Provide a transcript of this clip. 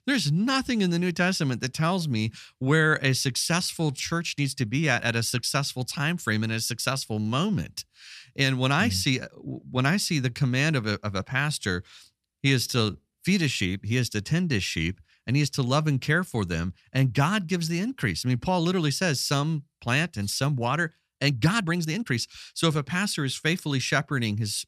there's nothing in the New Testament that tells me where a successful church needs to be at at a successful time frame in a successful moment. And when mm-hmm. I see when I see the command of a, of a pastor, he is to feed his sheep, he is to tend his sheep and he is to love and care for them and god gives the increase i mean paul literally says some plant and some water and god brings the increase so if a pastor is faithfully shepherding his